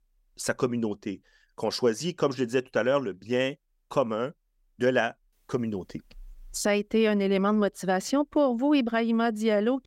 sa communauté, qu'on choisit, comme je le disais tout à l'heure, le bien commun de la communauté. Ça a été un élément de motivation pour vous, Ibrahima Diallo,